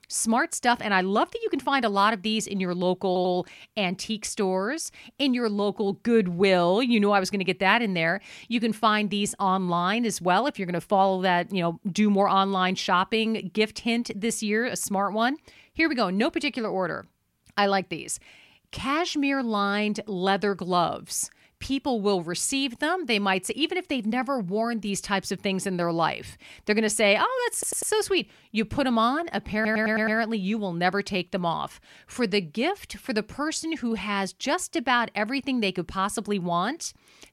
Smart stuff. And I love that you can find a lot of these in your local antique stores, in your local Goodwill. You knew I was going to get that in there. You can find these online as well if you're going to follow that, you know, do more online shopping gift hint this year, a smart one. Here we go. No particular order. I like these cashmere lined leather gloves people will receive them they might say even if they've never worn these types of things in their life they're going to say oh that's so sweet you put them on apparently you will never take them off for the gift for the person who has just about everything they could possibly want.